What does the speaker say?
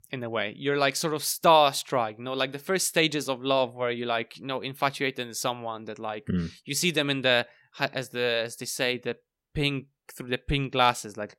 in a way. You're like sort of starstruck, you know, like the first stages of love where you like, you know, infatuated in someone that like mm. you see them in the as the as they say that. Pink through the pink glasses like